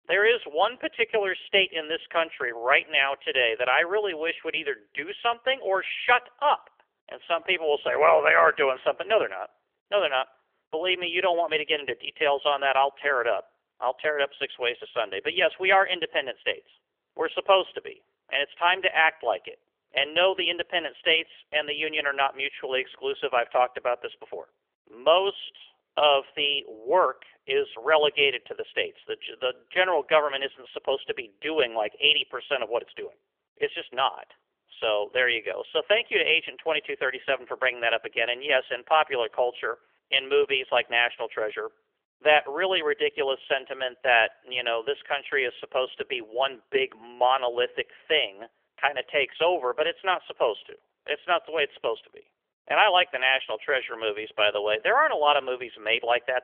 There is one particular state in this country right now today that I really wish would either do something or shut up. And some people will say, well, they are doing something. No, they're not. No, they're not. Believe me, you don't want me to get into details on that. I'll tear it up. I'll tear it up six ways to Sunday. But yes, we are independent states. We're supposed to be. And it's time to act like it. And no, the independent states and the union are not mutually exclusive. I've talked about this before. Most of the work is relegated to the states. The, the general government isn't supposed to be doing like 80% of what it's doing, it's just not. So there you go. So thank you to Agent 2237 for bringing that up again. And yes, in popular culture, in movies like National Treasure, that really ridiculous sentiment that you know this country is supposed to be one big monolithic thing kind of takes over but it's not supposed to it's not the way it's supposed to be and i like the national treasure movies by the way there aren't a lot of movies made like